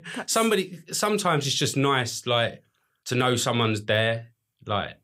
Somebody. Sometimes it's just nice, like, to know someone's there, like.